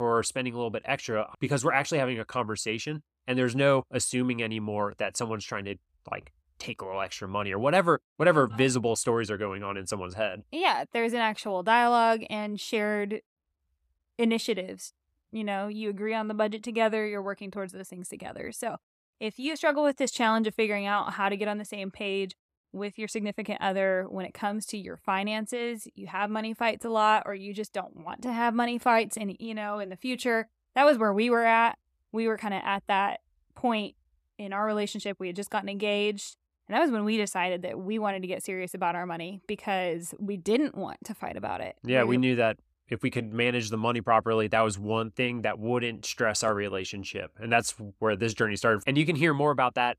spending a little bit extra because we're actually having a conversation and there's no assuming anymore that someone's trying to like take a little extra money or whatever whatever visible stories are going on in someone's head yeah there's an actual dialogue and shared initiatives you know you agree on the budget together, you're working towards those things together. so if you struggle with this challenge of figuring out how to get on the same page with your significant other when it comes to your finances, you have money fights a lot or you just don't want to have money fights and you know in the future, that was where we were at. We were kind of at that point in our relationship. we had just gotten engaged, and that was when we decided that we wanted to get serious about our money because we didn't want to fight about it, yeah, we, we knew that if we could manage the money properly that was one thing that wouldn't stress our relationship and that's where this journey started and you can hear more about that